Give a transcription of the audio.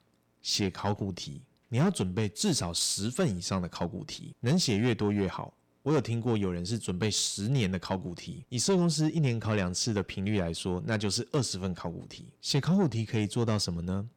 ？写考古题。你要准备至少十份以上的考古题，能写越多越好。我有听过有人是准备十年的考古题，以设公司一年考两次的频率来说，那就是二十份考古题。写考古题可以做到什么呢？